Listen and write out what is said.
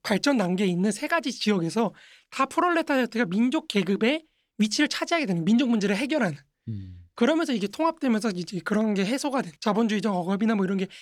발전 단계에 있는 세 가지 지역에서 다프로레타리아트가 민족 계급의 위치를 차지하게 되는 민족 문제를 해결하는 음. 그러면서 이게 통합되면서 이제 그런 게 해소가 된. 자본주의적 억업이나 뭐 이런 게